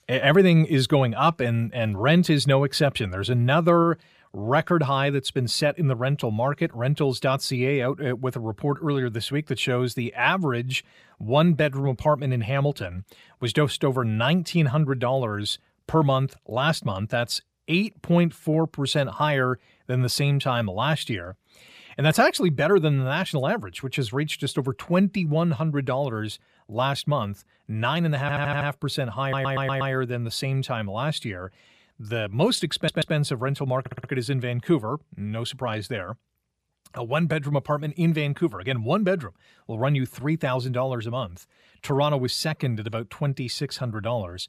Everything is going up, and, and rent is no exception. There's another record high that's been set in the rental market rentals.ca out with a report earlier this week that shows the average one-bedroom apartment in hamilton was dosed over $1900 per month last month that's 8.4% higher than the same time last year and that's actually better than the national average which has reached just over $2100 last month 9.5% higher than the same time last year the most expensive rental market is in Vancouver no surprise there a one-bedroom apartment in Vancouver again one bedroom will run you three thousand dollars a month Toronto was second at about twenty six hundred dollars